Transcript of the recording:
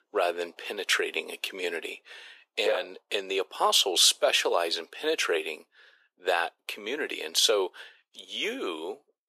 rather than penetrating a community. And, yeah. and the apostles specialize in penetrating that community. And so you